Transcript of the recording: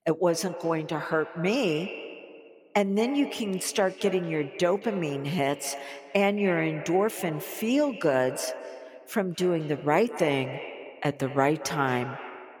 it wasn't going to hurt me and then you can start getting your dopamine hits and your endorphin feel-good's from doing the right thing at the right time